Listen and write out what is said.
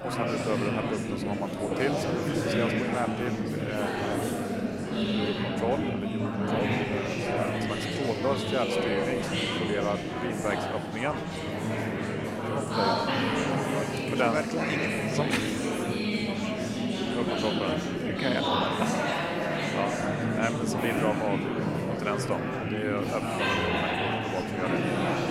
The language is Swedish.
och sen utöver den här produkten så har man två till som det fokuseras på i närtid. Det är eh, UriControl eller Euricontrol eh, som är någon slags trådlös fjärrstyrning som kontrollerar urinvägsöppningen. Kanske något um, för dig John? Kanske verkligen ingenting. För mig. Jag har kontroll på den? Det kan jag lova dig. ja, men som lider av, av inkontinens då och det är över 200 miljoner människor globalt som gör det.